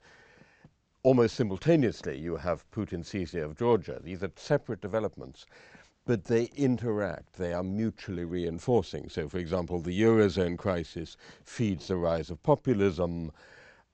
Almost simultaneously, you have Putin's seizure of Georgia. These are separate developments, but they interact, they are mutually reinforcing. So, for example, the Eurozone crisis feeds the rise of populism.